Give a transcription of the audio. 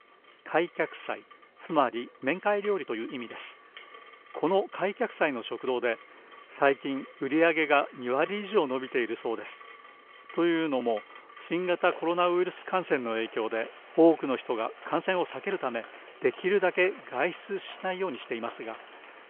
開客祭つまり面会料理という意味ですこの開脚祭の食堂で最近売り上げが2割以上伸びているそうですというのも新型コロナウイルス感染の影響で多くの人が感染を避けるためできるだけ外出しないようにしていますが